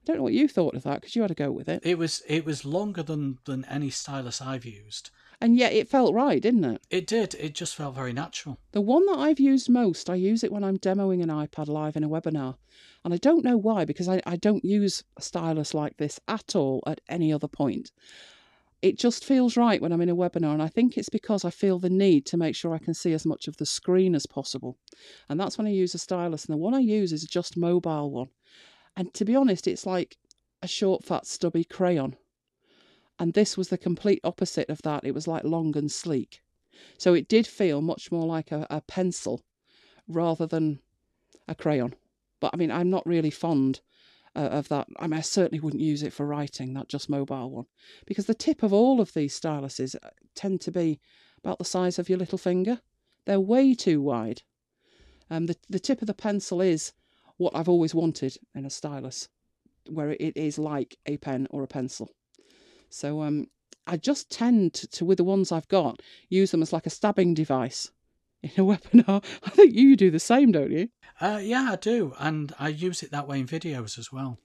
i don't know what you thought of that because you had to go with it it was it was longer than than any stylus i've used and yet it felt right, didn't it? It did. It just felt very natural. The one that I've used most, I use it when I'm demoing an iPad live in a webinar. And I don't know why, because I, I don't use a stylus like this at all at any other point. It just feels right when I'm in a webinar. And I think it's because I feel the need to make sure I can see as much of the screen as possible. And that's when I use a stylus. And the one I use is just mobile one. And to be honest, it's like a short, fat, stubby crayon and this was the complete opposite of that. it was like long and sleek. so it did feel much more like a, a pencil rather than a crayon. but i mean, i'm not really fond uh, of that. i mean, i certainly wouldn't use it for writing, that just mobile one. because the tip of all of these styluses tend to be about the size of your little finger. they're way too wide. and um, the, the tip of the pencil is what i've always wanted in a stylus, where it is like a pen or a pencil. So um, I just tend to, to with the ones I've got, use them as like a stabbing device in a webinar. I think you do the same, don't you? Uh, yeah, I do. And I use it that way in videos as well.